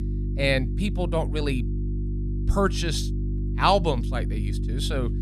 and people don't really purchase albums like they used to. so,